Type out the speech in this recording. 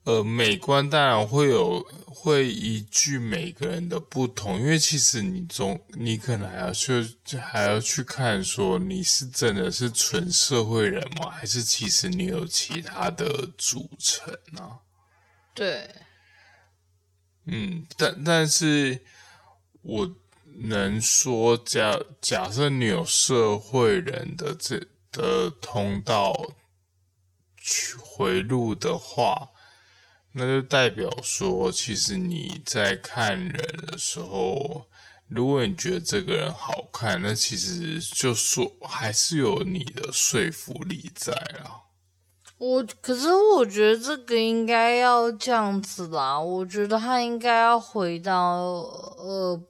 呃美观当然会有会依据每个人的不同，因为其实你总你可能还要去还要去看说你是真的是纯社会人吗？还是其实你有其他的组成呢？对，嗯，但但是我能说假假设你有社会人的这的通道去回路的话。那就代表说，其实你在看人的时候，如果你觉得这个人好看，那其实就说还是有你的说服力在啊。我可是我觉得这个应该要这样子啦。我觉得他应该要回到呃